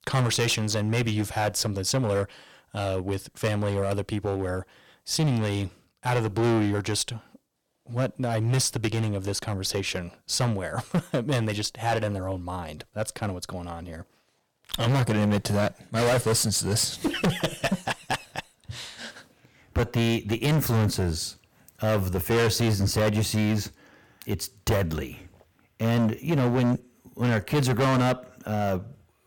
conversations, and maybe you've had something similar uh, with family or other people where seemingly out of the blue, you're just what I missed the beginning of this conversation somewhere, and they just had it in their own mind. That's kind of what's going on here. I'm not going to admit to that. My wife listens to this. but the the influences of the Pharisees and Sadducees. It's deadly. And you know, when when our kids are growing up, uh,